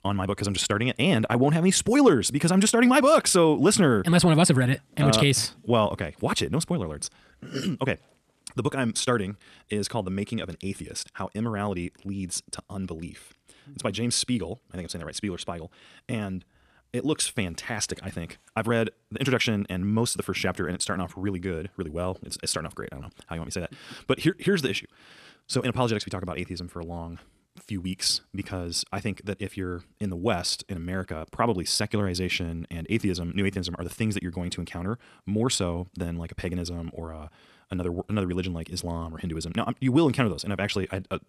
on my book because I'm just starting it. And I won't have any spoilers because I'm just starting my book. So, listener. Unless one of us have read it, in uh, which case. Well, okay. Watch it. No spoiler alerts. okay. The book I'm starting is called The Making of an Atheist How Immorality Leads to Unbelief. It's by James Spiegel. I think I'm saying that right Spiegel or Spiegel. And it looks fantastic, I think. I've read the introduction and most of the first chapter, and it's starting off really good, really well. It's, it's starting off great. I don't know how you want me to say that. But here, here's the issue. So in Apologetics, we talk about atheism for a long few weeks because I think that if you're in the West in America, probably secularization and atheism, new atheism are the things that you're going to encounter more so than like a paganism or a, another another religion like Islam or Hinduism. Now, I'm, you will encounter those. And I've actually I had a